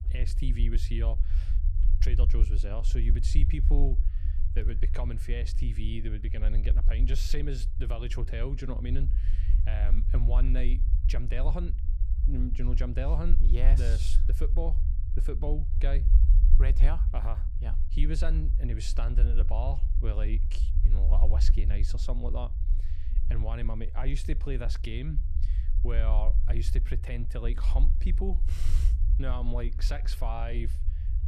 STV was here Trader Joe's was there, so you would see people that would be coming for STV. They would be going in and getting a pint, just same as the Village Hotel. Do you know what I mean? Um, and one night, Jim Delahunt, do you know Jim Delahunt? Yes, the, the football, the football guy, red hair. Uh huh. Yeah. He was in, and he was standing at the bar with like you know like a whiskey and ice or something like that. And one of my, mates, I used to play this game where I used to pretend to like hump people. now I'm like six five